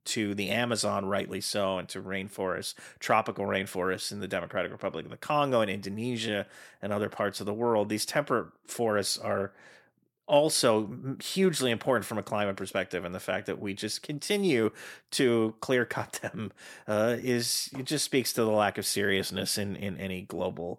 to the Amazon, rightly so, and to rainforests, tropical rainforests in the Democratic Republic of the Congo and Indonesia and other parts of the world. These temperate forests are. Also hugely important from a climate perspective, and the fact that we just continue to clear cut them uh, is it just speaks to the lack of seriousness in, in any global